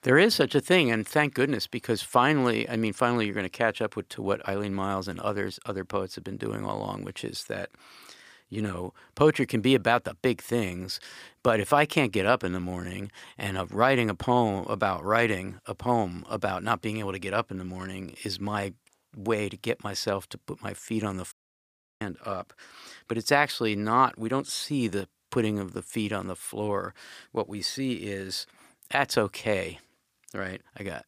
There is such a thing, and thank goodness, because finally, I mean, finally, you're going to catch up with, to what Eileen Miles and others, other poets, have been doing all along, which is that, you know, poetry can be about the big things, but if I can't get up in the morning, and of writing a poem about writing a poem about not being able to get up in the morning is my way to get myself to put my feet on the floor stand up, but it's actually not. We don't see the. Putting of the feet on the floor. What we see is that's okay, right? I got